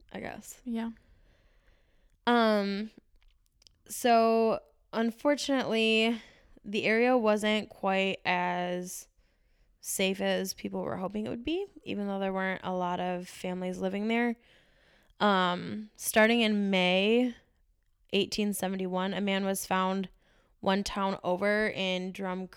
i guess yeah um so unfortunately the area wasn't quite as Safe as people were hoping it would be, even though there weren't a lot of families living there. Um, starting in May 1871, a man was found one town over in Drum